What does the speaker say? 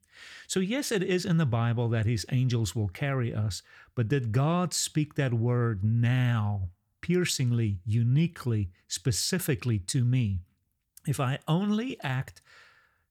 So, yes, it is in the Bible that his angels will carry us, but did God speak that word now, piercingly, uniquely, specifically to me? If I only act.